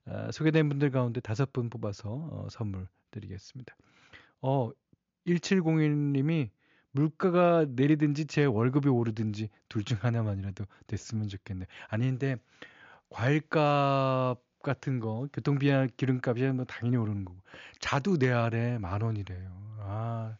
어, 소개된 분들 가운데 다섯 분 뽑아서 어, 선물 드리겠습니다. 어 1701님이 물가가 내리든지 제 월급이 오르든지 둘중 하나만이라도 됐으면 좋겠네.아닌데 과일값 같은 거 교통비와 기름값이야 뭐 당연히 오르는 거고 자두 내 아래 만 원이래요.아~